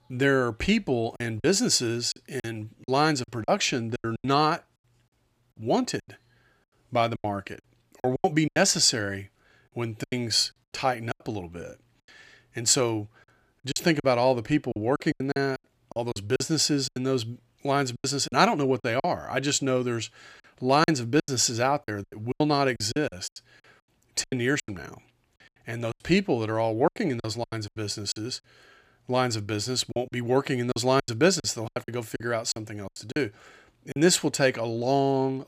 There are people and businesses and lines of production that are not wanted by the market, or won't be necessary when things tighten up a little bit. And so just think about all the people working in that, all those businesses in those lines of business, and I don't know what they are. I just know there's lines of businesses out there that will not exist 10 years from now. And those people that are all working in those lines of businesses, lines of business, won't be working in those lines of business. They'll have to go figure out something else to do, and this will take a long,